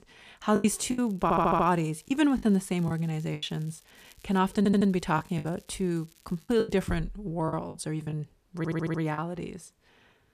how these two bodies, even within the same organizations, can often be talking about two completely different worlds or even realities.